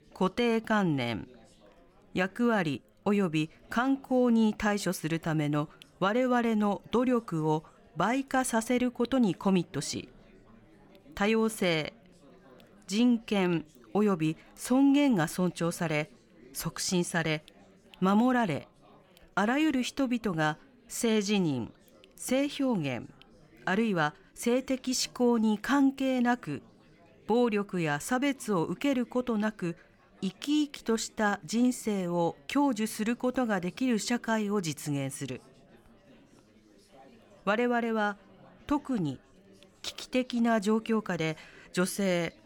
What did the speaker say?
固定観念、役割、および観光に対処するための我々の努力を倍化させることにコミットし、多様性、人権及び尊厳が尊重され、促進され、守られ、あらゆる人々が性自認、性表現、あるいは性的嗜好に関係なく、暴力や差別を受けることなく、生き生きとした人生を享受することができる社会を実現する。我々は特に危機的な状況下で女性